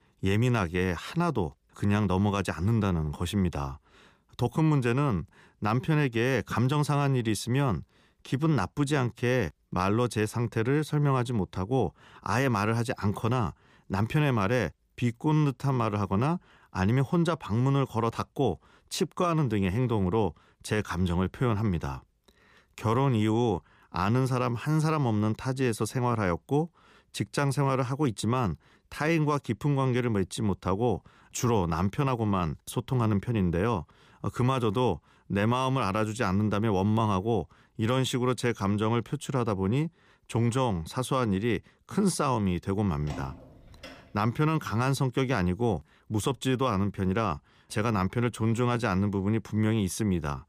예민하게 하나도 그냥 넘어가지 않는다는 것입니다 더큰 문제는 남편에게 감정 상한 일이 있으면 기분 나쁘지 않게 말로 제 상태를 설명하지 못하고 아예 말을 하지 않거나 남편의 말에 비꼬는 듯한 말을 하거나 아니면 혼자 방문을 걸어 닫고 칩거하는 등의 행동으로 제 감정을 표현합니다. 결혼 이후 아는 사람 한 사람 없는 타지에서 생활하였고 직장생활을 하고 있지만 타인과 깊은 관계를 맺지 못하고 주로 남편하고만 소통하는 편인데요. 그마저도 내 마음을 알아주지 않는다면 원망하고 이런 식으로 제 감정을 표출하다 보니 종종 사소한 일이 큰 싸움이 되고 맙니다. 남편은 강한 성격이 아니고 무섭지도 않은 편이라 제가 남편을 존중하지 않는 부분이 분명히 있습니다.